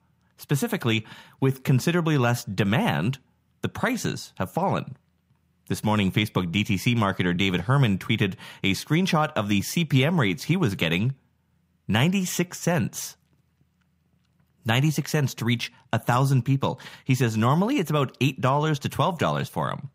Specifically, with considerably less demand, the prices have fallen. This morning, Facebook DTC marketer David Herman tweeted a screenshot of the CPM rates he was getting: 96 cents. 96 cents to reach 1000 people. He says normally it's about $8 to $12 for him.